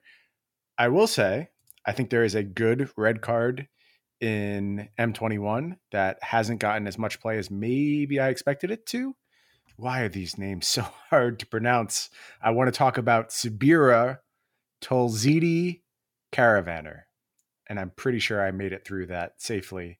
I will say, I think there is a good red card in M21 that hasn't gotten as much play as maybe I expected it to. Why are these names so hard to pronounce? I want to talk about Sibira Tolzidi Caravaner. And I'm pretty sure I made it through that safely.